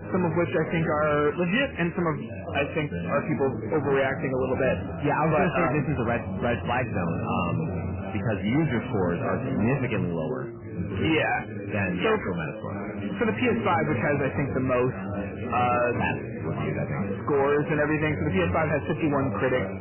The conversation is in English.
some of which I think are legit, and some of I think are people overreacting a little bit. Yeah, I was going to say um, this is the red red flag zone, um, because the user scores are significantly lower. Yeah, than the so actual metascore. For the PS five, which has I think the most uh, best reviewed, I think scores and everything. So the PS five has fifty one critics.